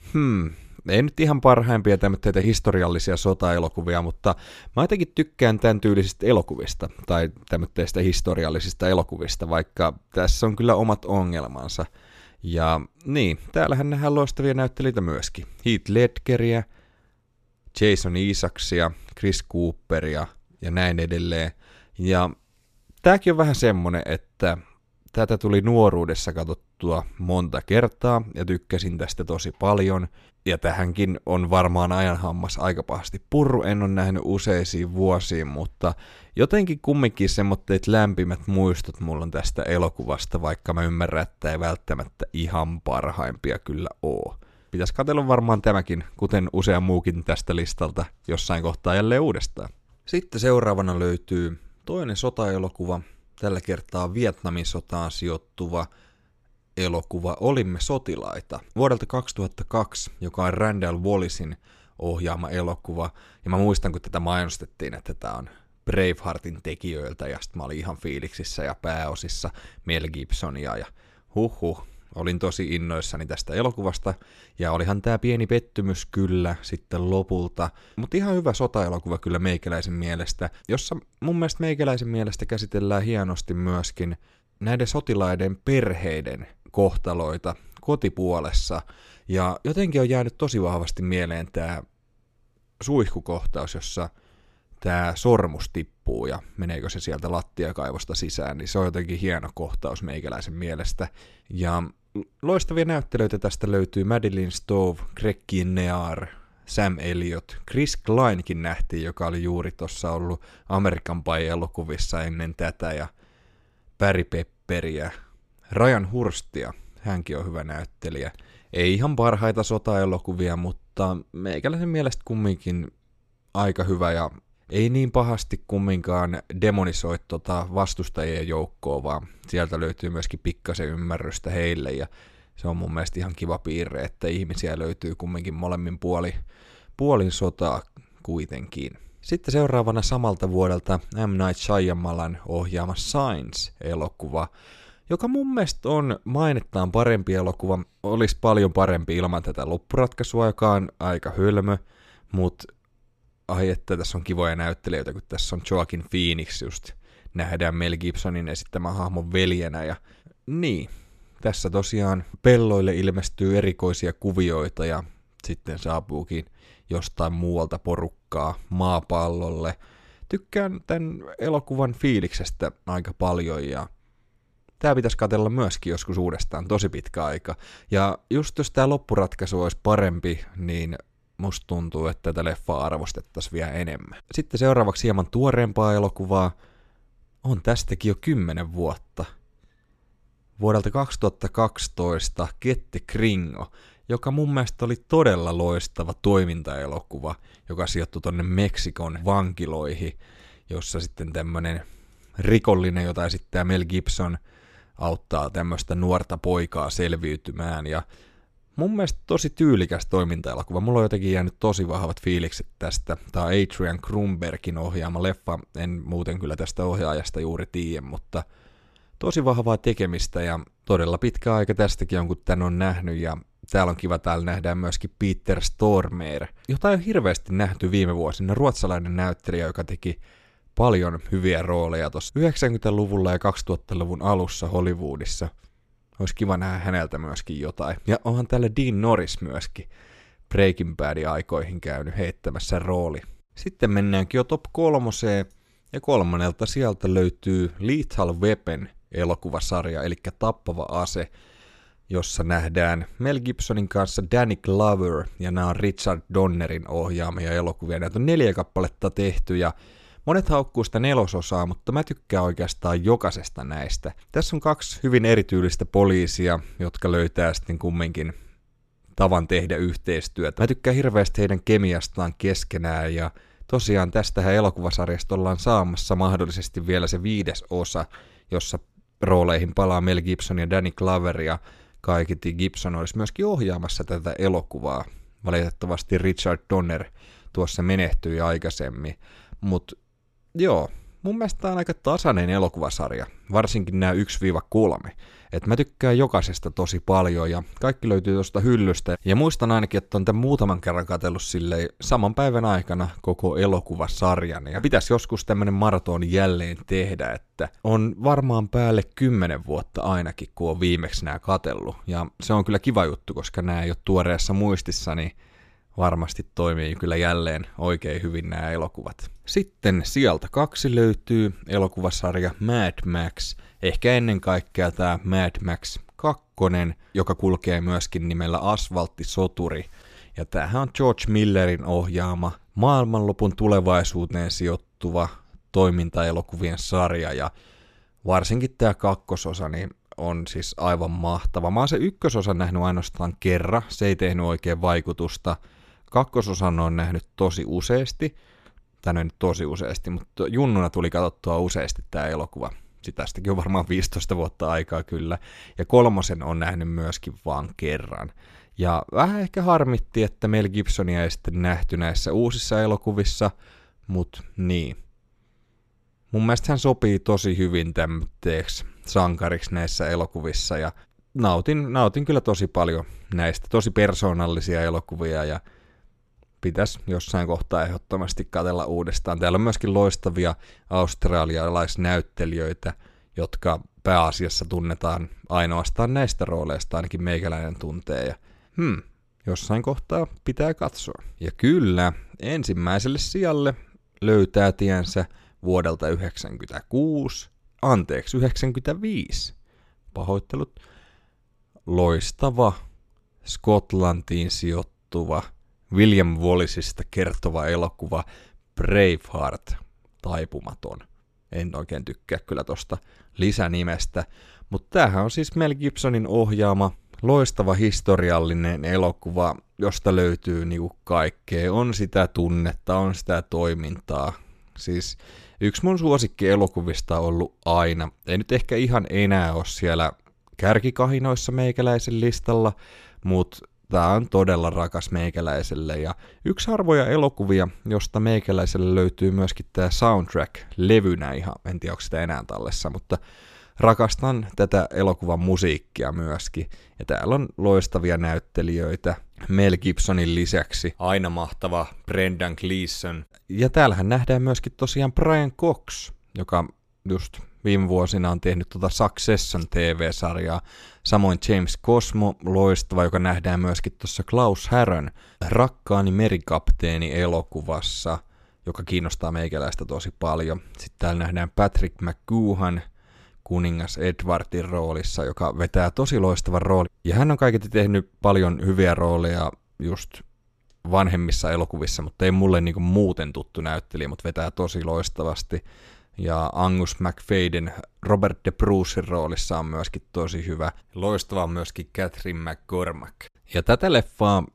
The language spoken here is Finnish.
Hmm, ei nyt ihan parhaimpia tämmöitä historiallisia sota-elokuvia, mutta mä jotenkin tykkään tämän tyylisistä elokuvista tai tämmöistä historiallisista elokuvista, vaikka tässä on kyllä omat ongelmansa. Ja niin, täällähän nähdään loistavia näyttelijöitä myöskin. Heath Ledgeria, Jason Isaacsia, Chris Cooperia ja näin edelleen. Ja tääkin on vähän semmoinen, että tätä tuli nuoruudessa katsottua monta kertaa ja tykkäsin tästä tosi paljon. Ja tähänkin on varmaan ajanhammas aika pahasti purru, en ole nähnyt useisiin vuosiin, mutta jotenkin kumminkin semmoitteet lämpimät muistot mulla on tästä elokuvasta, vaikka mä ymmärrän, että ei välttämättä ihan parhaimpia kyllä oo. Pitäisi on varmaan tämäkin, kuten useammuukin tästä listalta jossain kohtaa jälleen uudestaan. Sitten seuraavana löytyy toinen sotaelokuva, tällä kertaa Vietnamin sotaan sijoittuva elokuva Olimme sotilaita vuodelta 2002, joka on Randall Wallisin ohjaama elokuva. Ja mä muistan, kun tätä mainostettiin, että tätä on Braveheartin tekijöiltä ja sitten mä olin ihan fiiliksissä ja pääosissa Mel Gibsonia ja huhu. Olin tosi innoissani tästä elokuvasta ja olihan tää pieni pettymys kyllä sitten lopulta, mutta ihan hyvä sotaelokuva kyllä meikäläisen mielestä, jossa mun mielestä meikäläisen mielestä käsitellään hienosti myöskin näiden sotilaiden perheiden kohtaloita kotipuolessa. Ja jotenkin on jäänyt tosi vahvasti mieleen tämä suihkukohtaus, jossa tämä sormus tippuu ja meneekö se sieltä lattiakaivosta sisään. Niin se on jotenkin hieno kohtaus meikäläisen mielestä. Ja loistavia näyttelyitä tästä löytyy Madeline Stove, Greg Kinnear, Sam Elliot, Chris Kleinkin nähtiin, joka oli juuri tuossa ollut Amerikan elokuvissa ennen tätä ja Barry Pepperiä, Rajan Hurstia. Hänkin on hyvä näyttelijä. Ei ihan parhaita sotaelokuvia, mutta meikäläisen mielestä kumminkin aika hyvä ja ei niin pahasti kumminkaan demonisoi tota vastustajien joukkoa, vaan sieltä löytyy myöskin pikkasen ymmärrystä heille ja se on mun mielestä ihan kiva piirre, että ihmisiä löytyy kumminkin molemmin puoli, puolin sotaa kuitenkin. Sitten seuraavana samalta vuodelta M. Night Shyamalan ohjaama Science-elokuva joka mun mielestä on mainettaan parempi elokuva, olisi paljon parempi ilman tätä loppuratkaisua, joka on aika hölmö, mutta ai että tässä on kivoja näyttelijöitä, kun tässä on Joakin Phoenix just nähdään Mel Gibsonin esittämä hahmon veljenä ja niin. Tässä tosiaan pelloille ilmestyy erikoisia kuvioita ja sitten saapuukin jostain muualta porukkaa maapallolle. Tykkään tämän elokuvan fiiliksestä aika paljon ja Tämä pitäisi katella myöskin joskus uudestaan tosi pitkä aika. Ja just jos tämä loppuratkaisu olisi parempi, niin musta tuntuu, että tätä leffaa arvostettaisiin vielä enemmän. Sitten seuraavaksi hieman tuoreempaa elokuvaa. On tästäkin jo kymmenen vuotta. Vuodelta 2012 Kette Kringo, joka mun mielestä oli todella loistava toimintaelokuva, joka sijoittui tuonne Meksikon vankiloihin, jossa sitten tämmöinen rikollinen, jota esittää Mel Gibson, auttaa tämmöistä nuorta poikaa selviytymään, ja mun mielestä tosi tyylikäs toiminta-elokuva. Mulla on jotenkin jäänyt tosi vahvat fiilikset tästä. Tää Adrian Krumbergin ohjaama leffa, en muuten kyllä tästä ohjaajasta juuri tiedä, mutta tosi vahvaa tekemistä, ja todella pitkä aika tästäkin on, kun tän on nähnyt, ja täällä on kiva täällä nähdä myöskin Peter Stormer. Jota on hirveästi nähty viime vuosina, ruotsalainen näyttelijä, joka teki paljon hyviä rooleja tuossa 90-luvulla ja 2000-luvun alussa Hollywoodissa. Olisi kiva nähdä häneltä myöskin jotain. Ja onhan täällä Dean Norris myöskin Breaking Badin aikoihin käynyt heittämässä rooli. Sitten mennäänkin jo top kolmoseen. Ja kolmannelta sieltä löytyy Lethal Weapon elokuvasarja, eli tappava ase, jossa nähdään Mel Gibsonin kanssa Danny Glover, ja nämä on Richard Donnerin ohjaamia elokuvia. Näitä on neljä kappaletta tehty, ja Monet haukkuu sitä nelososaa, mutta mä tykkään oikeastaan jokaisesta näistä. Tässä on kaksi hyvin erityylistä poliisia, jotka löytää sitten kumminkin tavan tehdä yhteistyötä. Mä tykkään hirveästi heidän kemiastaan keskenään, ja tosiaan tästähän elokuvasarjasta ollaan saamassa mahdollisesti vielä se viides osa, jossa rooleihin palaa Mel Gibson ja Danny Glover, ja kaiketin Gibson olisi myöskin ohjaamassa tätä elokuvaa. Valitettavasti Richard Donner tuossa menehtyi aikaisemmin, mutta joo, mun mielestä tämä on aika tasainen elokuvasarja, varsinkin nämä 1-3. Et mä tykkään jokaisesta tosi paljon ja kaikki löytyy tosta hyllystä. Ja muistan ainakin, että on tämän muutaman kerran katsellut sille saman päivän aikana koko elokuvasarjan. Ja pitäisi joskus tämmönen maraton jälleen tehdä, että on varmaan päälle 10 vuotta ainakin, kun on viimeksi nää katsellut. Ja se on kyllä kiva juttu, koska nämä ei ole tuoreessa muistissa, niin varmasti toimii kyllä jälleen oikein hyvin nämä elokuvat. Sitten sieltä kaksi löytyy elokuvasarja Mad Max. Ehkä ennen kaikkea tämä Mad Max 2, joka kulkee myöskin nimellä Asfaltti Soturi. Ja tämähän on George Millerin ohjaama maailmanlopun tulevaisuuteen sijoittuva toimintaelokuvien sarja. Ja varsinkin tämä kakkososa niin on siis aivan mahtava. Mä oon se ykkösosa nähnyt ainoastaan kerran, se ei tehnyt oikein vaikutusta kakkososan on nähnyt tosi useasti, tai nyt tosi useasti, mutta junnuna tuli katsottua useasti tämä elokuva. Tästäkin on varmaan 15 vuotta aikaa kyllä. Ja kolmosen on nähnyt myöskin vaan kerran. Ja vähän ehkä harmitti, että Mel Gibsonia ei sitten nähty näissä uusissa elokuvissa, mutta niin. Mun mielestä hän sopii tosi hyvin tämmöiseksi sankariksi näissä elokuvissa. Ja nautin, nautin kyllä tosi paljon näistä tosi persoonallisia elokuvia. Ja pitäisi jossain kohtaa ehdottomasti katella uudestaan. Täällä on myöskin loistavia australialaisnäyttelijöitä, jotka pääasiassa tunnetaan ainoastaan näistä rooleista, ainakin meikäläinen tuntee. Ja, hmm, jossain kohtaa pitää katsoa. Ja kyllä, ensimmäiselle sijalle löytää tiensä vuodelta 96, anteeksi, 95. Pahoittelut. Loistava, Skotlantiin sijoittuva, William Wallisista kertova elokuva Braveheart taipumaton. En oikein tykkää kyllä tosta lisänimestä. Mutta tämähän on siis Mel Gibsonin ohjaama loistava historiallinen elokuva, josta löytyy niinku kaikkea. On sitä tunnetta, on sitä toimintaa. Siis yksi mun suosikki on ollut aina. Ei nyt ehkä ihan enää ole siellä kärkikahinoissa meikäläisen listalla, mutta tämä on todella rakas meikäläiselle. Ja yksi harvoja elokuvia, josta meikäläiselle löytyy myöskin tämä soundtrack levynä ihan, en tiedä onko sitä enää tallessa, mutta rakastan tätä elokuvan musiikkia myöskin. Ja täällä on loistavia näyttelijöitä. Mel Gibsonin lisäksi aina mahtava Brendan Gleeson. Ja täällähän nähdään myöskin tosiaan Brian Cox, joka just viime vuosina on tehnyt tuota Succession TV-sarjaa. Samoin James Cosmo, loistava, joka nähdään myöskin tuossa Klaus Härön rakkaani merikapteeni elokuvassa, joka kiinnostaa meikäläistä tosi paljon. Sitten täällä nähdään Patrick McGuhan kuningas Edwardin roolissa, joka vetää tosi loistavan roolin. Ja hän on kaiketti tehnyt paljon hyviä rooleja just vanhemmissa elokuvissa, mutta ei mulle niin muuten tuttu näyttelijä, mutta vetää tosi loistavasti. Ja Angus McFadden Robert de Bruce roolissa on myöskin tosi hyvä. Loistava myöskin Catherine McCormack. Ja tätä leffaa